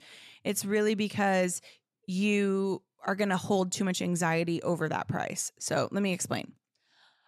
It's really because you are going to hold too much anxiety over that price. So, let me explain.